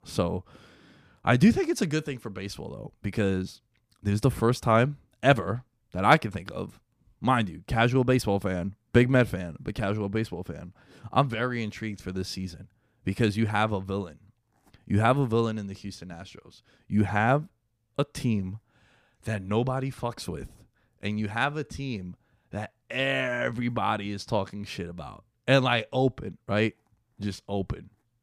So. I do think it's a good thing for baseball, though, because this is the first time ever that I can think of, mind you, casual baseball fan, big med fan, but casual baseball fan. I'm very intrigued for this season because you have a villain. You have a villain in the Houston Astros. You have a team that nobody fucks with. And you have a team that everybody is talking shit about. And like open, right? Just open.